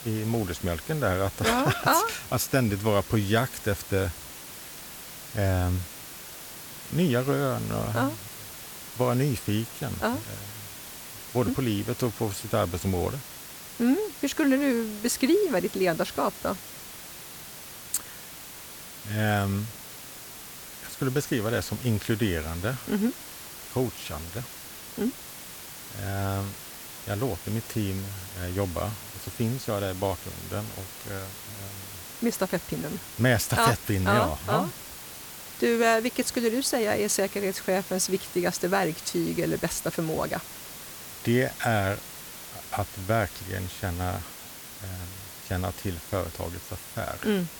i modersmjölken där, att, ja. Att, ja. att ständigt vara på jakt efter eh, nya rön och ja. vara nyfiken, ja. eh, både på mm. livet och på sitt arbetsområde. Mm. Hur skulle du beskriva ditt ledarskap? då? Eh, jag skulle beskriva det som inkluderande. Mm. Coachande. Mm. Jag låter mitt team jobba och så finns jag där i bakgrunden. Och, med stafettpinnen? Med stafettpinnen, ja. Jag. ja. ja. Du, vilket skulle du säga är säkerhetschefens viktigaste verktyg eller bästa förmåga? Det är att verkligen känna, känna till företagets affär. Mm.